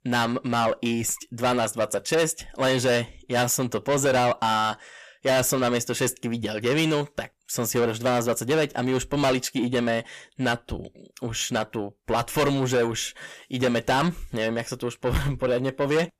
nám mal ísť 12.26, lenže ja som to pozeral a ja som na miesto šestky videl devinu, tak som si hovoril už 12.29 a my už pomaličky ideme na tú, už na tú platformu, že už ideme tam, neviem, jak sa to už po- poriadne povie.